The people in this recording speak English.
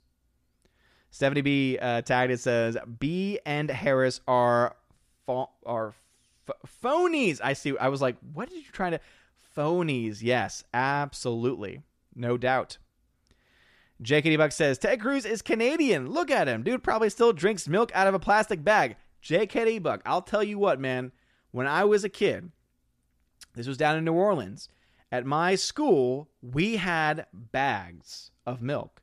70b uh, tagged it says b and harris are, fa- are f- phonies i see i was like what did you try to phonies yes absolutely no doubt JKD e. Buck says, Ted Cruz is Canadian. Look at him. Dude probably still drinks milk out of a plastic bag. JKD e. Buck, I'll tell you what, man. When I was a kid, this was down in New Orleans. At my school, we had bags of milk.